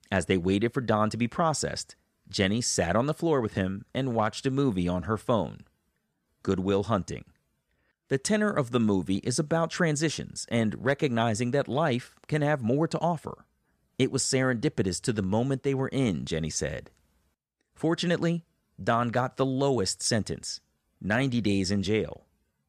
As they waited for Don to be processed, Jenny sat on the floor with him and watched a movie on her phone, Goodwill Hunting. The tenor of the movie is about transitions and recognizing that life can have more to offer. It was serendipitous to the moment they were in, Jenny said. Fortunately, Don got the lowest sentence 90 days in jail.